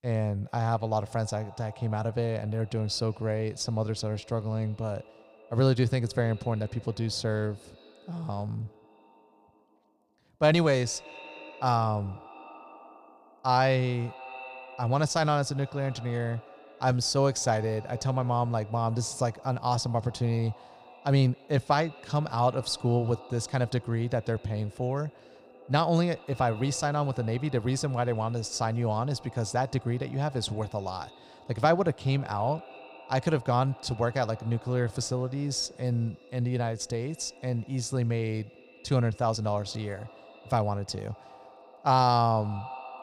uh, and I have a lot of friends that, that came out of it and they're doing so great. Some others that are struggling, but I really do think it's very important that people do serve. Um, but anyways, um, I... I want to sign on as a nuclear engineer. I'm so excited. I tell my mom like, "Mom, this is like an awesome opportunity. I mean, if I come out of school with this kind of degree that they're paying for, not only if I re-sign on with the Navy, the reason why they want to sign you on is because that degree that you have is worth a lot. Like, if I would have came out, I could have gone to work at like nuclear facilities in in the United States and easily made two hundred thousand dollars a year if I wanted to." Um